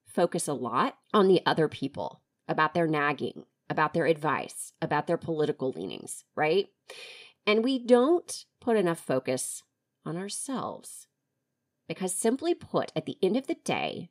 focus a lot on the other people, about their nagging, about their advice, about their political leanings, right? And we don't put enough focus on ourselves. Because simply put, at the end of the day,